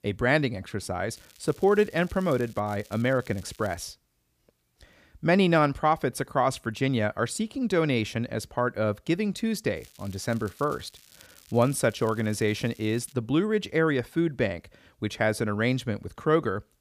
a branding exercise supported and promoted by American Express. Many nonprofits across Virginia are seeking donation as part of Giving Tuesday on December 1st. One such organization is the Blue Ridge Area Food Bank, which has an arrangement with Kroger